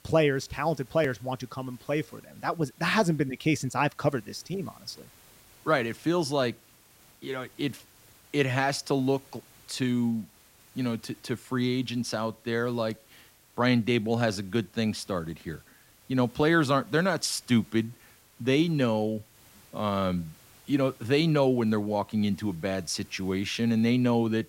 players, talented players want to come and play for them. That was that hasn't been the case since I've covered this team, honestly. Right, it feels like you know, it it has to look to you know to to free agents out there like Brian Dable has a good thing started here. You know, players aren't they're not stupid. They know um you know, they know when they're walking into a bad situation and they know that,